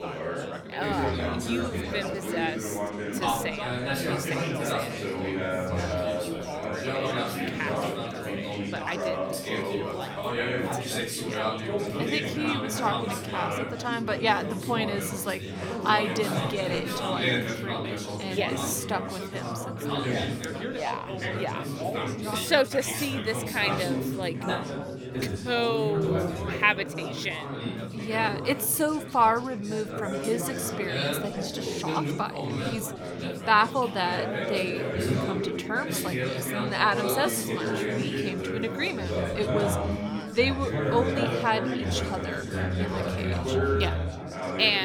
uh, you've been possessed to Sam. He's saying to Sam, You've you know, you went through it, Cass went through it, but I didn't think it would be like that. Yeah. I think he was talking to Cass at the time, but yeah, the point is, is like I didn't get it until I went through it. And yes. it's stuck with him since then. Yeah, yeah. So to see this kind of like cohabitation. Yeah. It's so far removed from his experience that he's just shocked by it. He's baffled that they could come to terms like this. And Adam says as much. We came to an agreement. It was they were only had each other in the cage. Yeah,